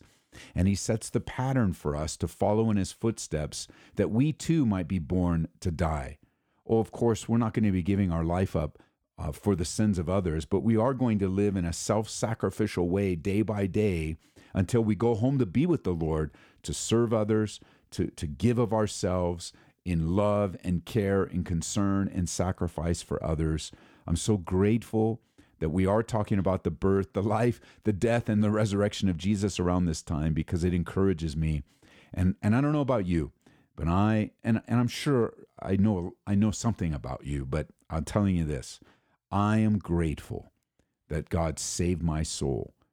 And he sets the pattern for us to follow in his footsteps that we too might be born to die. Oh, of course, we're not going to be giving our life up uh, for the sins of others, but we are going to live in a self sacrificial way day by day until we go home to be with the Lord, to serve others, to, to give of ourselves in love and care and concern and sacrifice for others. I'm so grateful that we are talking about the birth the life the death and the resurrection of Jesus around this time because it encourages me and and I don't know about you but I and and I'm sure I know I know something about you but I'm telling you this I am grateful that God saved my soul